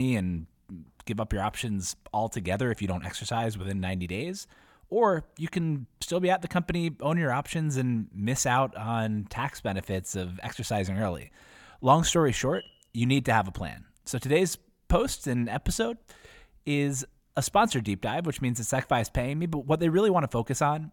and give up your options altogether if you don't exercise within 90 days, or you can still be at the company, own your options, and miss out on tax benefits of exercising early. Long story short, you need to have a plan. So, today's post and episode is a sponsored deep dive, which means that SECFI is paying me, but what they really want to focus on